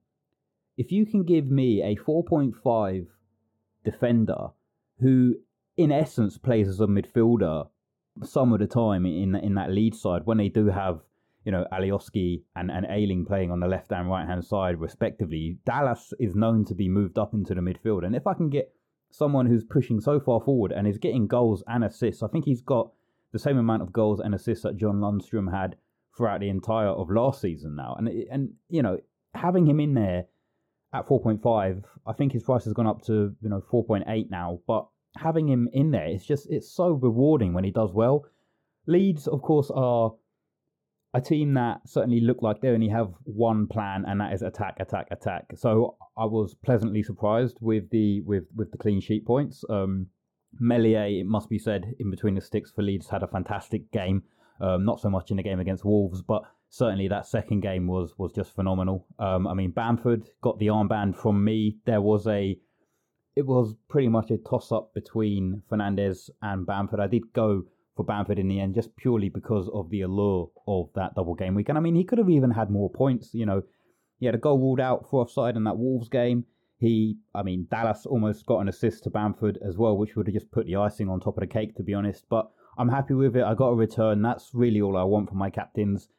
If you can give me a 4.5 defender who. In essence, plays as a midfielder some of the time in in that lead side. When they do have, you know, Alioski and and Ailing playing on the left and right hand side respectively, Dallas is known to be moved up into the midfield. And if I can get someone who's pushing so far forward and is getting goals and assists, I think he's got the same amount of goals and assists that John Lundstrom had throughout the entire of last season. Now and and you know having him in there at four point five, I think his price has gone up to you know four point eight now, but having him in there it's just it's so rewarding when he does well Leeds of course are a team that certainly look like they only have one plan and that is attack attack attack so I was pleasantly surprised with the with with the clean sheet points um Mellier it must be said in between the sticks for Leeds had a fantastic game um not so much in the game against Wolves but certainly that second game was was just phenomenal um I mean Bamford got the armband from me there was a it was pretty much a toss up between Fernandez and Bamford. I did go for Bamford in the end, just purely because of the allure of that double game week. And I mean, he could have even had more points. You know, he had a goal ruled out for offside in that Wolves game. He, I mean, Dallas almost got an assist to Bamford as well, which would have just put the icing on top of the cake, to be honest. But I'm happy with it. I got a return. That's really all I want from my captains.